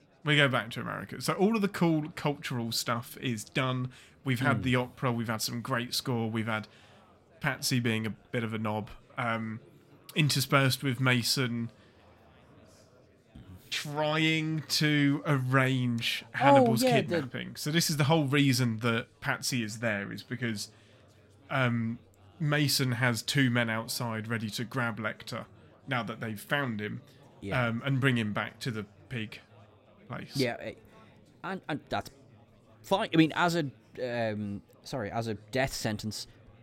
We go back to America. So all of the cool cultural stuff is done. We've had mm. the opera. We've had some great score. We've had Patsy being a bit of a knob, um, interspersed with Mason. Trying to arrange Hannibal's oh, yeah, kidnapping, the- so this is the whole reason that Patsy is there, is because um, Mason has two men outside ready to grab Lecter now that they've found him yeah. um, and bring him back to the pig. place yeah, and and that's fine. I mean, as a um, sorry, as a death sentence,